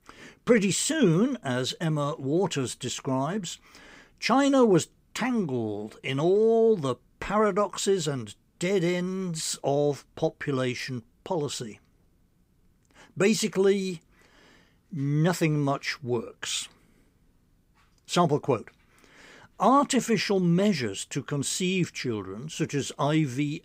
Pretty soon, as Emma Waters describes, China was tangled in all the paradoxes and dead ends of population policy. Basically, Nothing much works. Sample quote. Artificial measures to conceive children, such as